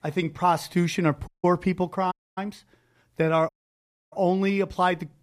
I think prostitution are poor people crimes that are only applied to